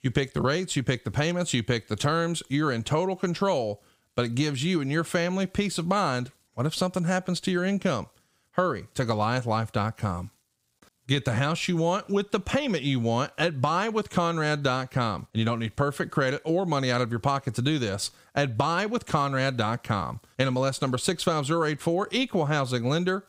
You pick the rates, you pick the payments, you pick the terms, you're in total control. But it gives you and your family peace of mind. What if something happens to your income? Hurry to GoliathLife.com. Get the house you want with the payment you want at buywithconrad.com. And you don't need perfect credit or money out of your pocket to do this at buywithconrad.com. NMLS number 65084, equal housing lender.